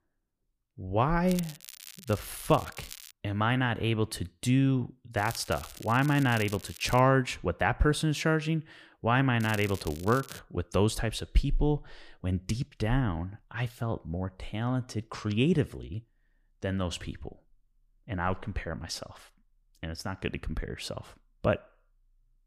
why the fuck am I not able to do that stuff? Why am I not able to charge what that person is charging? Why am I not able to work with those types of people when deep down I felt more talented creatively than those people? and i would compare myself and it's not good to compare yourself but